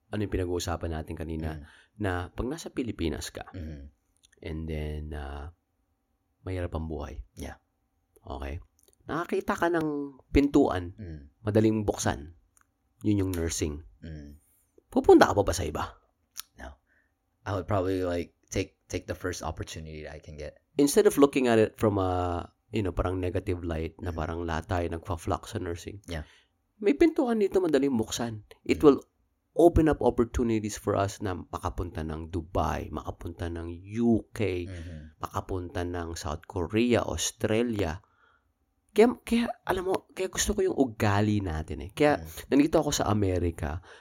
ano yung pinag-uusapan natin kanina mm-hmm. na pag nasa Pilipinas ka mm-hmm. and then uh, may harap ang buhay. Yeah. Okay. Nakakita ka ng pintuan mm-hmm. madaling buksan. Yun yung nursing. Mm-hmm. Pupunta ka pa ba sa iba? I would probably like take take the first opportunity that I can get. Instead of looking at it from a you know, parang negative light mm-hmm. na parang latay nagfa flux sa nursing. Yeah. May pintuan dito madaling buksan. It mm-hmm. will open up opportunities for us na makapunta ng Dubai, makapunta ng UK, mm mm-hmm. makapunta ng South Korea, Australia. Kaya, kaya, alam mo, kaya gusto ko yung ugali natin eh. Kaya, mm-hmm. nandito ako sa Amerika,